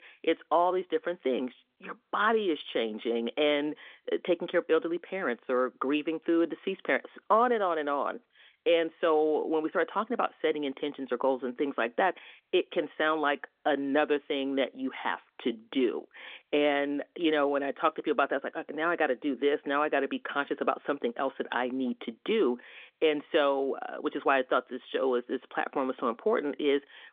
i mean it's all these. Different things. Your body is changing and taking care of elderly parents or grieving through a deceased parents, on and on and on. And so when we start talking about setting intentions or goals and things like that, it can sound like another thing that you have to do. And, you know, when I talk to people about that, it's like, okay, now I got to do this. Now I gotta be conscious about something else that I need to do. And so, uh, which is why I thought this show is this platform was so important, is